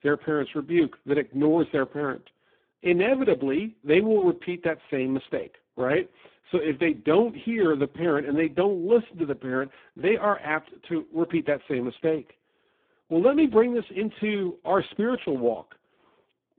their parents' rebuke, that ignores their parent? Inevitably, they will repeat that same mistake, right? So if they don't hear the parent and they don't listen to the parent, they are apt to repeat that same mistake. Well, let me bring this into our spiritual walk.